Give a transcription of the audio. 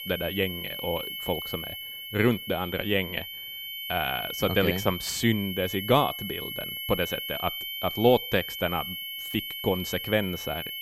det där gänget och folk som är runt det andra gänget, uh, så att okay. det liksom syndes i gatbilden på det sättet, att, att låttexterna fick konsekvenser